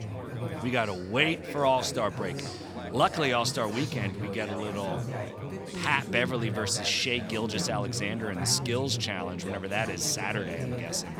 We got to wait for All Star break. Luckily, All Star weekend, we get a little Pat Beverly versus Shea Gilgis Alexander in the skills challenge, whenever that is Saturday, I'm guessing.